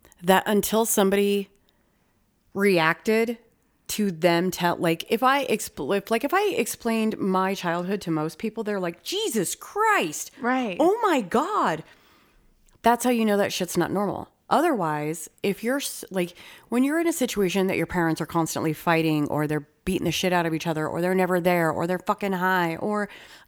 that until somebody reacted to them tell, like if I expl- like if i explained my childhood to most people they're like jesus christ right oh my god that's how you know that shit's not normal Otherwise, if you're like when you're in a situation that your parents are constantly fighting or they're beating the shit out of each other or they're never there or they're fucking high or